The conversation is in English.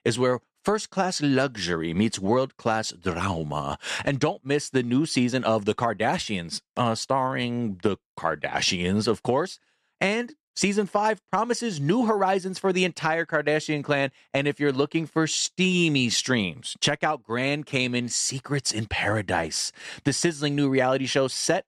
is where first-class luxury meets world-class drama and don't miss the new season of the kardashians uh, starring the kardashians of course and Season five promises new horizons for the entire Kardashian clan. And if you're looking for steamy streams, check out Grand Cayman Secrets in Paradise, the sizzling new reality show set